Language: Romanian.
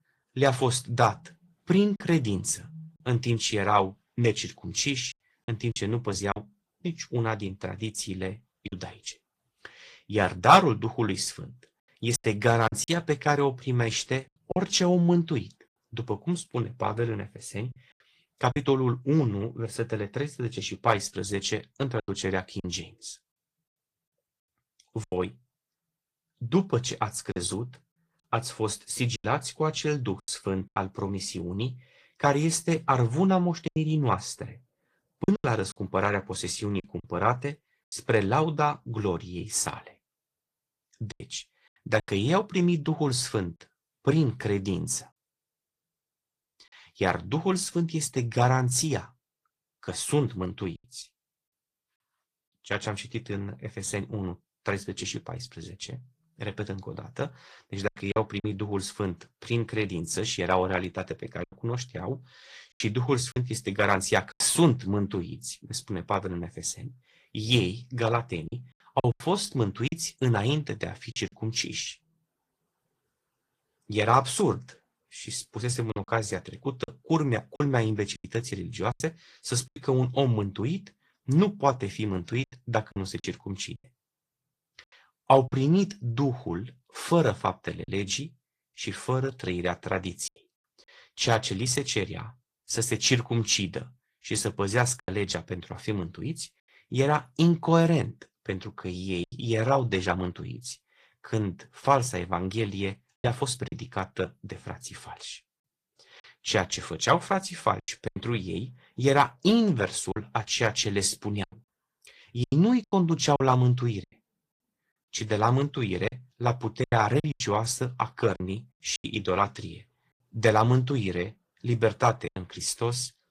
le-a fost dat prin credință, în timp ce erau necircumciși în timp ce nu păzeau nici una din tradițiile iudaice. Iar darul Duhului Sfânt este garanția pe care o primește orice om mântuit. După cum spune Pavel în Efeseni, capitolul 1, versetele 13 și 14, în traducerea King James. Voi, după ce ați crezut, ați fost sigilați cu acel Duh Sfânt al promisiunii, care este arvuna moștenirii noastre, până la răscumpărarea posesiunii cumpărate spre lauda gloriei sale. Deci, dacă ei au primit Duhul Sfânt prin credință, iar Duhul Sfânt este garanția că sunt mântuiți, ceea ce am citit în Efeseni 1, 13 și 14, repet încă o dată, deci dacă ei au primit Duhul Sfânt prin credință și era o realitate pe care o cunoșteau și Duhul Sfânt este garanția că sunt mântuiți, ne spune Pavel în FSM, ei, galatenii, au fost mântuiți înainte de a fi circumciși. Era absurd și spusesem în ocazia trecută culmea, culmea imbecilității religioase să spui că un om mântuit nu poate fi mântuit dacă nu se circumcide au primit Duhul fără faptele legii și fără trăirea tradiției. Ceea ce li se cerea să se circumcidă și să păzească legea pentru a fi mântuiți era incoerent pentru că ei erau deja mântuiți când falsa evanghelie le-a fost predicată de frații falși. Ceea ce făceau frații falși pentru ei era inversul a ceea ce le spuneau. Ei nu îi conduceau la mântuire, ci de la mântuire la puterea religioasă a cărnii și idolatrie. De la mântuire, libertate în Hristos,